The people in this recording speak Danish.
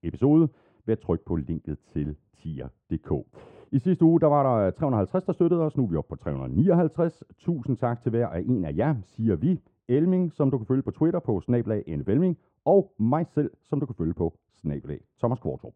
episode, ved at trykke på linket til tier.dk. I sidste uge, der var der 350, der støttede os, nu er vi oppe på 359. Tusind tak til hver af en af jer, siger vi. Elming, som du kan følge på Twitter, på Snaplag N. og mig selv, som du kan følge på Snaplag Thomas Kvartrup.